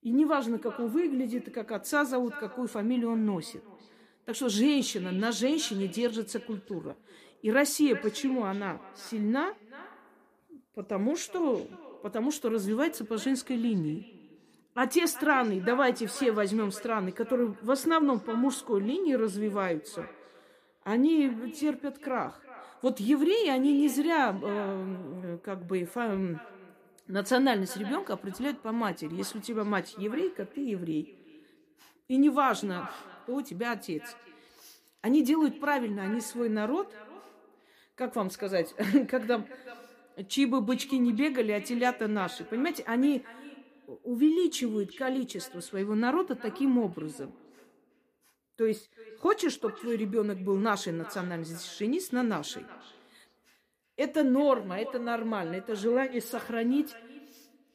и неважно как он выглядит как отца зовут какую фамилию он носит так что женщина на женщине держится культура и россия почему она сильна потому что потому что развивается по женской линии а те страны давайте все возьмем страны которые в основном по мужской линии развиваются они терпят крах вот евреи, они не зря э, как бы фа- э, национальность ребенка определяют по матери. Если у тебя мать еврейка, ты еврей. И не важно, кто у тебя отец. Они делают правильно, они свой народ. Как вам сказать? Когда чибы бы бычки не бегали, а телята наши. Понимаете? Они увеличивают количество своего народа таким образом. То есть Хочешь, чтобы твой ребенок был нашей национальной женись на нашей? Это норма, это нормально, это желание